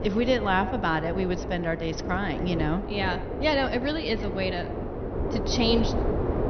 if we didn't laugh about it, we would spend our days crying, you know. Yeah, yeah. No, it really is a way to, to change,